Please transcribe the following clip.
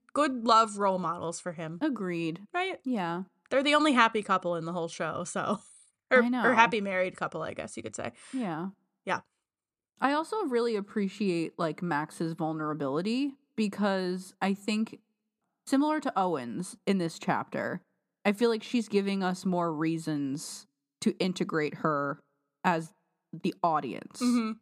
good love role models for him. Agreed. Right? Yeah. They're the only happy couple in the whole show. So, or, or happy married couple, I guess you could say. Yeah. Yeah. I also really appreciate like Max's vulnerability because I think, similar to Owen's in this chapter, I feel like she's giving us more reasons to integrate her as the audience. Mm-hmm.